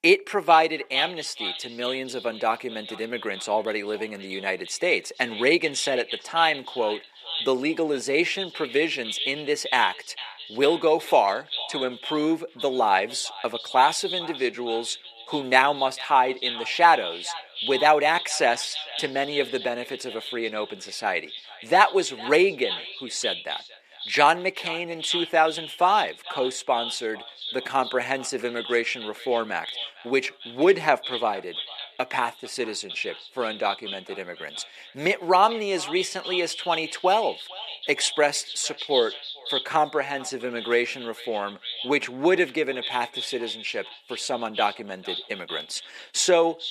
it provided amnesty to millions of undocumented immigrants already living in the United States, and Reagan said at the time, quote, "The legalization provisions in this act will go far to improve the lives of a class of individuals" Who now must hide in the shadows without access to many of the benefits of a free and open society. That was Reagan who said that. John McCain in 2005 co sponsored the Comprehensive Immigration Reform Act, which would have provided a path to citizenship for undocumented immigrants. Mitt Romney, as recently as 2012, expressed support for comprehensive immigration reform which would have given a path to citizenship for some undocumented immigrants. So